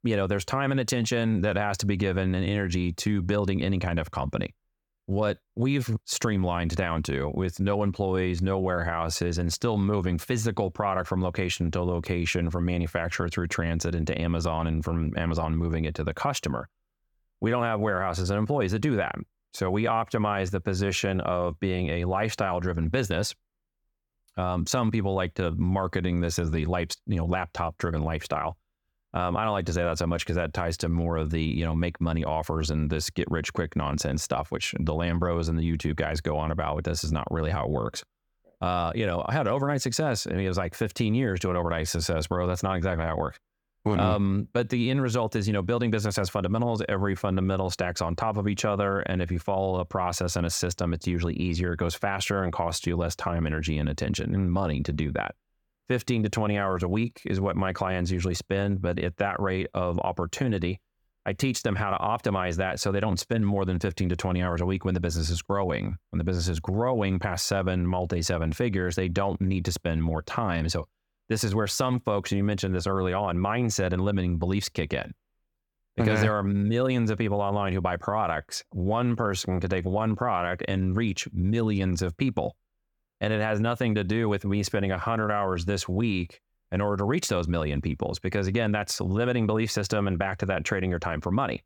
you know, there's time and attention that has to be given and energy to building any kind of company. What we've streamlined down to with no employees, no warehouses, and still moving physical product from location to location, from manufacturer through transit into Amazon and from Amazon moving it to the customer. We don't have warehouses and employees that do that, so we optimize the position of being a lifestyle-driven business. Um, some people like to marketing this as the life, you know, laptop-driven lifestyle. Um, I don't like to say that so much because that ties to more of the, you know, make money offers and this get rich quick nonsense stuff, which the Lambros and the YouTube guys go on about with this is not really how it works. Uh, you know, I had overnight success and it was like 15 years doing overnight success, bro. That's not exactly how it works. Mm-hmm. Um, but the end result is, you know, building business has fundamentals. Every fundamental stacks on top of each other. And if you follow a process and a system, it's usually easier. It goes faster and costs you less time, energy, and attention and money to do that. 15 to 20 hours a week is what my clients usually spend but at that rate of opportunity I teach them how to optimize that so they don't spend more than 15 to 20 hours a week when the business is growing when the business is growing past seven multi-seven figures they don't need to spend more time so this is where some folks and you mentioned this early on mindset and limiting beliefs kick in because okay. there are millions of people online who buy products one person can take one product and reach millions of people and it has nothing to do with me spending a hundred hours this week in order to reach those million people. Because again, that's limiting belief system and back to that trading your time for money.